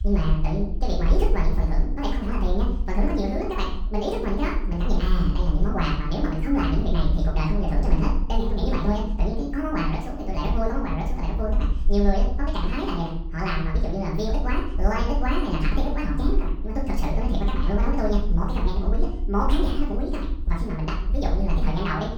Nhưng mà tự nhiên cái việc mà ý thức vào những cái phần thưởng, có thể không hẳn là tiền nha. Phần thưởng nó có nhiều thứ lắm các bạn. Mình ý thức vào những cái đó, mình cảm nhận à, đây là những món quà mà nếu mà mình không làm những cái việc này thì cuộc đời không bao giờ thưởng cho mình hết. Đơn giản tôi nghĩ như vậy thôi á. Tự nhiên cái có món quà nào rớt xuống thì tôi lại rất vui, có món quà nào rớt xuống tôi lại rất vui các bạn. Nhiều người á có cái trạng thái là vậy nè họ làm mà ví dụ như là view ít quá, like ít quá hay là thả tim ít quá họ chán lắm các bạn. Nhưng mà tôi thật sự tôi nói thiệt với các bạn luôn ở đối với tôi nha. Một cái comment nó cũng quý, một khán giả nó cũng quý các bạn. Và khi mà mình đọc ví dụ như là cái thời gian đầu đi,